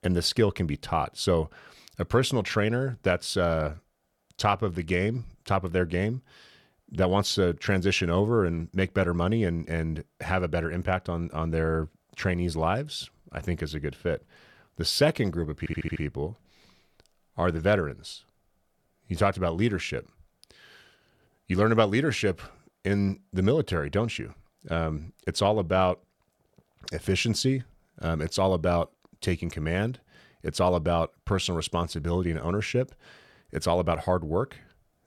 And the skill can be taught. So a personal trainer that's uh, top of the game, top of their game, that wants to transition over and make better money and and have a better impact on, on their trainees' lives, I think is a good fit. The second group of people are the veterans. You talked about leadership. You learn about leadership in the military, don't you? Um, it's all about efficiency. Um, it's all about taking command. It's all about personal responsibility and ownership. It's all about hard work.